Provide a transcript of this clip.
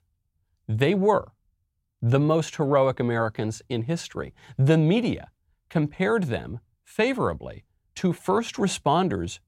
They were the most heroic Americans in history. The media compared them favorably. To first responders